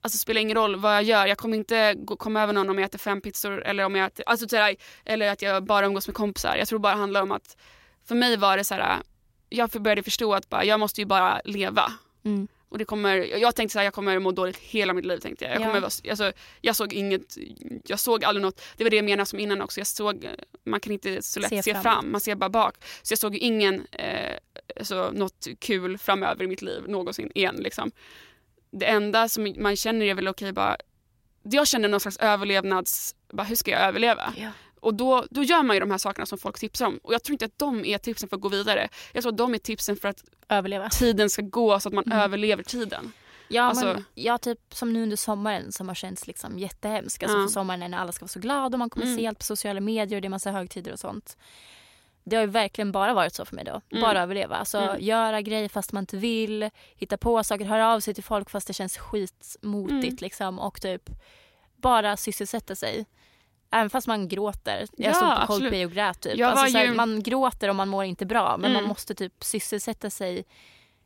alltså, spelar ingen roll vad jag gör. Jag kommer inte gå, komma över någon om jag äter fem pizzor eller om jag äter, alltså, här, eller att jag bara umgås med kompisar. Jag tror bara det bara handlar om att för mig var det så här: jag började förstå att bara, jag måste ju bara leva. Mm. Och det kommer, jag tänkte att jag kommer må dåligt hela mitt liv. Tänkte jag. Jag, kommer, ja. alltså, jag, såg inget, jag såg aldrig något. Det var det jag menade innan. också jag såg, Man kan inte så lätt se, se fram. fram, man ser bara bak. Så Jag såg inget eh, så kul framöver i mitt liv, någonsin, igen. Liksom. Det enda som man känner är väl... Okej, bara, det jag känner någon slags överlevnads... Bara, hur ska jag överleva? Ja. Och då, då gör man ju de här sakerna som folk tipsar om. Och Jag tror inte att de är tipsen för att gå vidare. Jag att tror De är tipsen för att överleva. tiden ska gå så att man mm. överlever tiden. Ja, alltså... men, ja typ, som nu under sommaren som har känts för Sommaren är när alla ska vara så glada och man kommer mm. se allt på sociala medier. och Det är massa högtider och sånt. Det har ju verkligen bara varit så för mig. då. Mm. Bara överleva. Alltså, mm. Göra grejer fast man inte vill. Hitta på saker. Höra av sig till folk fast det känns skitsmotigt. Mm. Liksom. Och typ, bara sysselsätta sig. Även fast man gråter. Jag ja, stod på Colt och grät. Typ. Alltså, såhär, ju... Man gråter man mår inte bra, men mm. man måste typ sysselsätta sig.